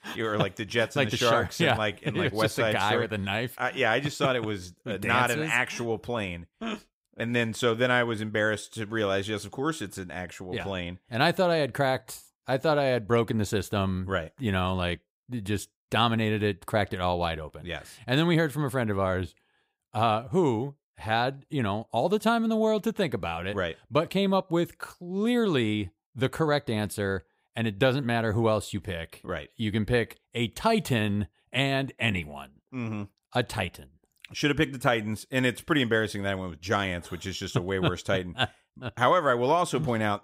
you were like the Jets and like the, the Sharks, sharks and yeah. like, and like West like the guy shark. with the knife. I, yeah, I just thought it was uh, not an actual plane. And then, so then I was embarrassed to realize, yes, of course it's an actual yeah. plane. And I thought I had cracked, I thought I had broken the system. Right. You know, like it just dominated it, cracked it all wide open. Yes. And then we heard from a friend of ours uh, who had you know all the time in the world to think about it right but came up with clearly the correct answer and it doesn't matter who else you pick right you can pick a titan and anyone mm-hmm. a titan should have picked the titans and it's pretty embarrassing that i went with giants which is just a way worse titan however i will also point out